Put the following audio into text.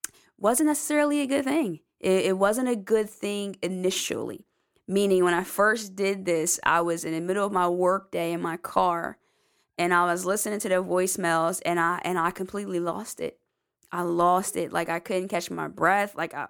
wasn't necessarily a good thing. It, it wasn't a good thing initially, meaning when I first did this, I was in the middle of my work day in my car and I was listening to the voicemails and I, and I completely lost it. I lost it. Like I couldn't catch my breath. Like I,